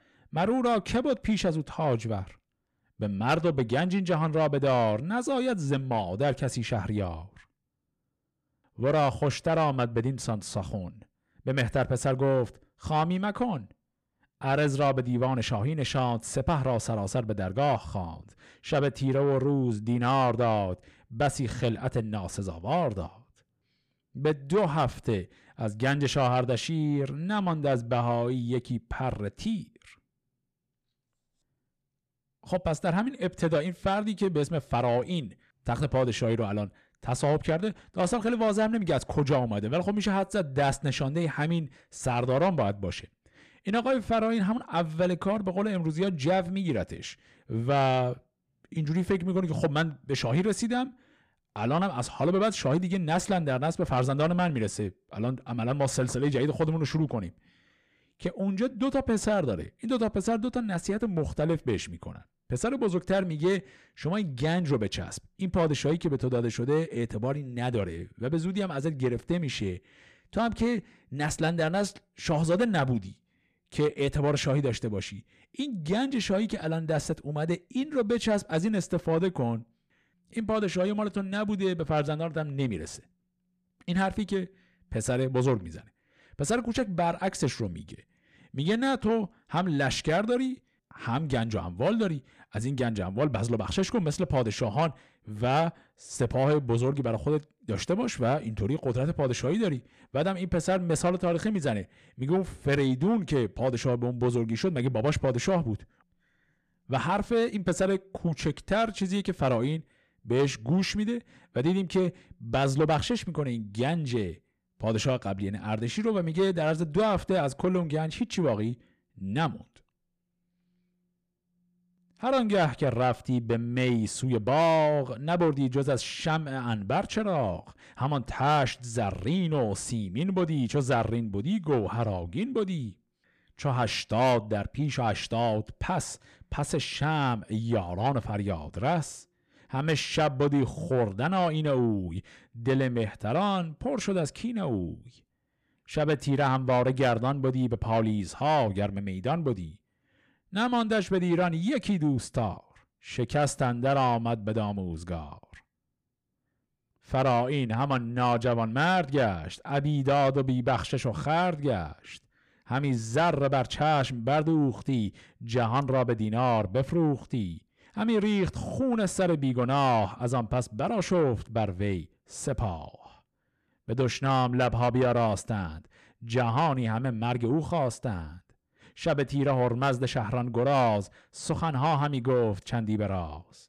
مرو را که بود پیش از او تاجور به مرد و به گنج این جهان را بدار نزاید ز در کسی شهریار ورا خوشتر آمد بدین سان سخون به مهتر پسر گفت خامی مکن عرز را به دیوان شاهی نشاند سپه را سراسر به درگاه خواند شب تیره و روز دینار داد بسی خلعت ناسزاوار داد به دو هفته از گنج شاهردشیر نماند از بهایی یکی پر تیر. خب پس در همین ابتدا این فردی که به اسم فراین تخت پادشاهی رو الان تصاحب کرده داستان خیلی واضح هم نمیگه از کجا آمده ولی خب میشه حد زد دست نشانده همین سرداران باید باشه این آقای فراین همون اول کار به قول امروزی ها جو میگیرتش و اینجوری فکر میکنه که خب من به شاهی رسیدم الان هم از حالا به بعد شاهی دیگه نسلا در نسل به فرزندان من میرسه الان عملا ما سلسله جدید خودمون رو شروع کنیم که اونجا دو تا پسر داره این دو تا پسر دو تا نصیحت مختلف بهش میکنن پسر بزرگتر میگه شما این گنج رو بچسب این پادشاهی که به تو داده شده اعتباری نداره و به زودی هم ازت گرفته میشه تو هم که نسلا در نسل شاهزاده نبودی که اعتبار شاهی داشته باشی این گنج شاهی که الان دستت اومده این رو بچسب از این استفاده کن این پادشاهی مال تو نبوده به فرزندانت نمیرسه این حرفی که پسر بزرگ میزنه پسر کوچک برعکسش رو میگه میگه نه تو هم لشکر داری هم گنج و اموال داری از این گنج و اموال بزل و بخشش کن مثل پادشاهان و سپاه بزرگی برای خودت داشته باش و اینطوری قدرت پادشاهی داری بعدم این پسر مثال تاریخی میزنه میگه اون فریدون که پادشاه به اون بزرگی شد مگه باباش پادشاه بود و حرف این پسر کوچکتر چیزیه که فراین بهش گوش میده و دیدیم که بزل و بخشش میکنه این گنج پادشاه قبلی یعنی اردشی رو و میگه در عرض دو از دو هفته از کل اون گنج هیچی باقی نموند هر آنگه که رفتی به می سوی باغ نبردی جز از شمع انبر چراغ همان تشت زرین و سیمین بودی چه زرین بودی گوهر آگین بودی چه هشتاد در پیش و هشتاد پس پس شمع یاران فریاد رست همه شب بودی خوردن آین اوی دل مهتران پر شد از کین اوی شب تیره همواره گردان بودی به پالیز ها گرم میدان بودی نماندش به دیران یکی دوستار شکستن در آمد به داموزگار فرائین همان ناجوان مرد گشت ابیداد و بیبخشش و خرد گشت همی زر بر چشم بردوختی جهان را به دینار بفروختی همی ریخت خون سر بیگناه از آن پس براشفت بر وی سپاه به دشنام لبها بیا راستند جهانی همه مرگ او خواستند شب تیره هرمزد شهران گراز سخنها همی گفت چندی براز